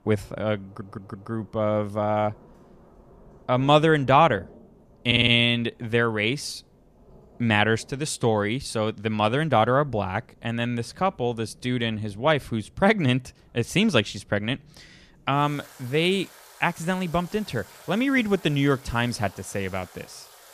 with a group of uh, a mother and daughter, and their race matters to the story. So the mother and daughter are black, and then this couple, this dude and his wife, who's pregnant, it seems like she's pregnant. Um, they accidentally bumped into her. Let me read what the New York Times had to say about this.